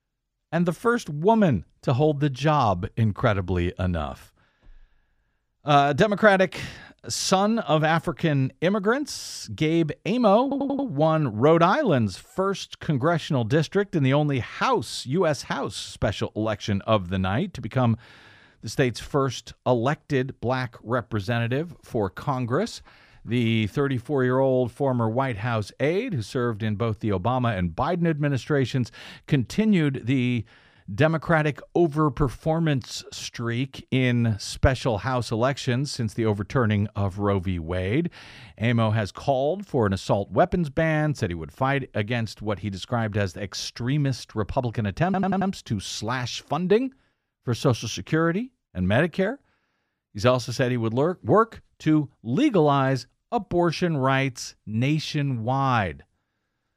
and the first woman to hold the job, incredibly enough. Uh, Democratic son of African immigrants Gabe Amo won Rhode Island's first congressional district in the only House US House special election of the night to become the state's first elected black representative for Congress the 34-year-old former White House aide who served in both the Obama and Biden administrations continued the Democratic overperformance streak in special House elections since the overturning of Roe v. Wade. Amo has called for an assault weapons ban, said he would fight against what he described as the extremist Republican attempts to slash funding for Social Security and Medicare. He's also said he would lurk, work to legalize abortion rights nationwide.